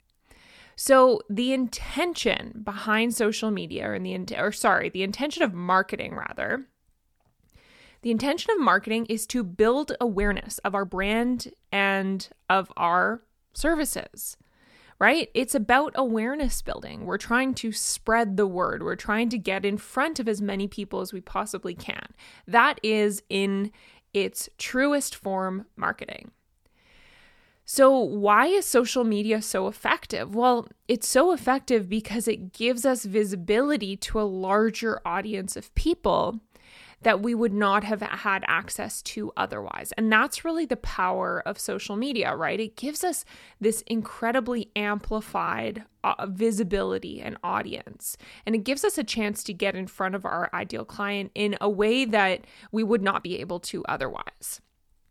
So the intention behind social media or in the or sorry the intention of marketing rather the intention of marketing is to build awareness of our brand and of our services right it's about awareness building we're trying to spread the word we're trying to get in front of as many people as we possibly can that is in its truest form marketing so, why is social media so effective? Well, it's so effective because it gives us visibility to a larger audience of people that we would not have had access to otherwise. And that's really the power of social media, right? It gives us this incredibly amplified uh, visibility and audience. And it gives us a chance to get in front of our ideal client in a way that we would not be able to otherwise.